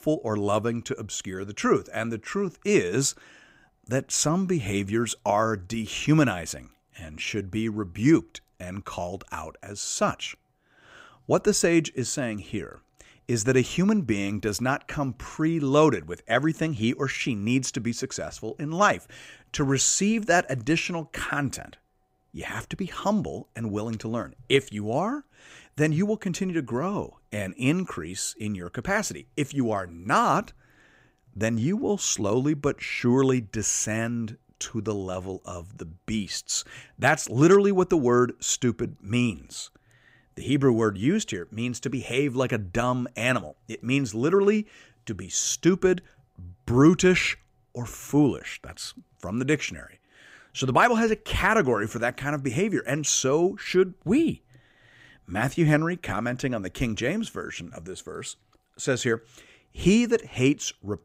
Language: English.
or loving to obscure the truth. And the truth is that some behaviors are dehumanizing and should be rebuked and called out as such. What the sage is saying here is that a human being does not come preloaded with everything he or she needs to be successful in life. To receive that additional content, you have to be humble and willing to learn. If you are, then you will continue to grow. An increase in your capacity. If you are not, then you will slowly but surely descend to the level of the beasts. That's literally what the word stupid means. The Hebrew word used here means to behave like a dumb animal. It means literally to be stupid, brutish, or foolish. That's from the dictionary. So the Bible has a category for that kind of behavior, and so should we. Matthew Henry, commenting on the King James Version of this verse, says here, He that hates